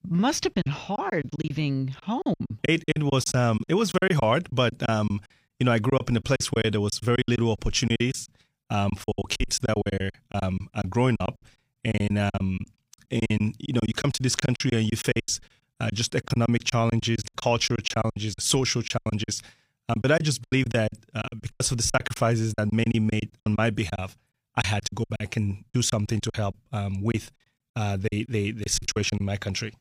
Must have been hard leaving home. It it was um it was very hard, but um. You know, I grew up in a place where there was very little opportunities um, for kids that were um, uh, growing up. And, um, and, you know, you come to this country and you face uh, just economic challenges, the cultural challenges, the social challenges. Um, but I just believe that uh, because of the sacrifices that many made on my behalf, I had to go back and do something to help um, with uh, the, the, the situation in my country.